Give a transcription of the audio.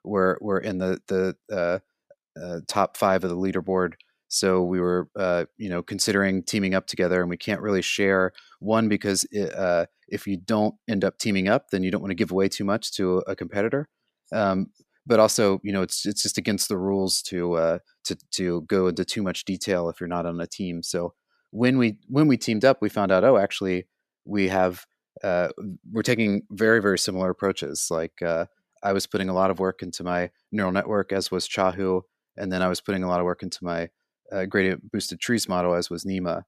were were in the the uh, uh, top five of the leaderboard, so we were uh, you know considering teaming up together. And we can't really share one because it, uh, if you don't end up teaming up, then you don't want to give away too much to a competitor. Um, but also, you know, it's it's just against the rules to. Uh, to, to go into too much detail if you're not on a team. So when we when we teamed up, we found out oh actually we have uh we're taking very very similar approaches. Like uh I was putting a lot of work into my neural network as was Chahu and then I was putting a lot of work into my uh, gradient boosted trees model as was Nima.